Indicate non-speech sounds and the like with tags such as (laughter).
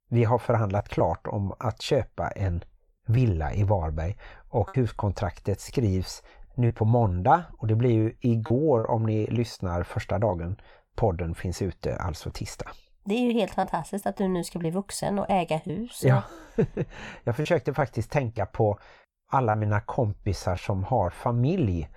Vi har förhandlat klart om att köpa en villa i Varberg och huskontraktet skrivs nu på måndag och det blir ju igår om ni lyssnar första dagen podden finns ute, alltså tisdag. Det är ju helt fantastiskt att du nu ska bli vuxen och äga hus. Ja, (laughs) Jag försökte faktiskt tänka på alla mina kompisar som har familj